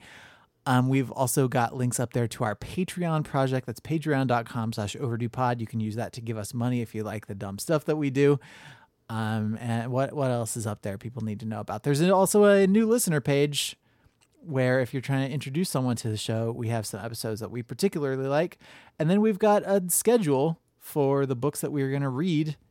Um, we've also got links up there to our Patreon project. That's Patreon.com slash pod. You can use that to give us money if you like the dumb stuff that we do. Um and what what else is up there people need to know about? There's also a new listener page where if you're trying to introduce someone to the show, we have some episodes that we particularly like. And then we've got a schedule for the books that we are going to read